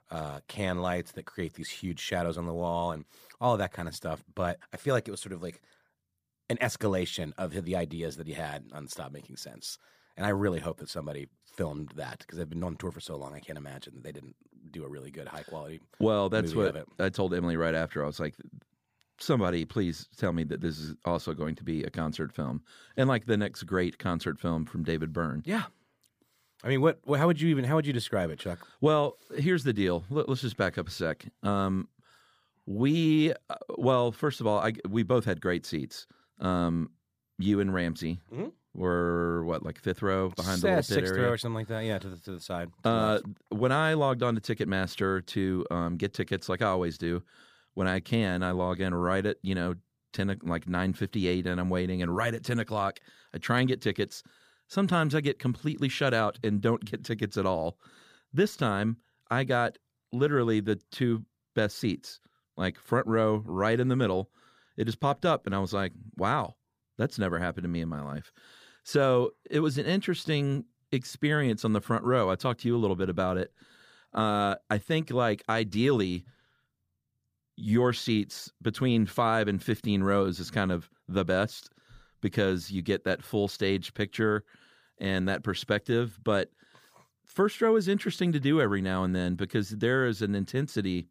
can lights that create these huge shadows on the wall and all of that kind of stuff. But I feel like it was sort of like an escalation of the ideas that he had on Stop Making Sense. And I really hope that somebody filmed that because I've been on tour for so long. I can't imagine that they didn't do a really good high quality. Well, that's what I told Emily right after. I was like. Somebody please tell me that this is also going to be a concert film and like the next great concert film from David Byrne. Yeah. I mean, what, what how would you even how would you describe it, Chuck? Well, here's the deal. Let, let's just back up a sec. Um, we uh, well, first of all, I, we both had great seats. Um, you and Ramsey mm-hmm. were what, like fifth row behind Say the little sixth pit row area. or something like that. Yeah. To the, to the side. To the uh, when I logged on to Ticketmaster to um, get tickets like I always do when i can i log in right at you know 10 like 9.58 and i'm waiting and right at 10 o'clock i try and get tickets sometimes i get completely shut out and don't get tickets at all this time i got literally the two best seats like front row right in the middle it just popped up and i was like wow that's never happened to me in my life so it was an interesting experience on the front row i talked to you a little bit about it uh, i think like ideally your seats between 5 and 15 rows is kind of the best because you get that full stage picture and that perspective but first row is interesting to do every now and then because there is an intensity